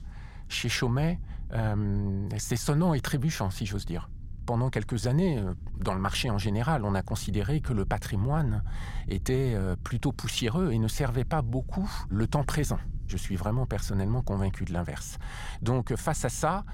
Chez Chaumet, euh, c'est sonnant et trébuchant, si j'ose dire. Pendant quelques années, dans le marché en général, on a considéré que le patrimoine était plutôt poussiéreux et ne servait pas beaucoup le temps présent. Je suis vraiment personnellement convaincu de l'inverse. Donc face à ça,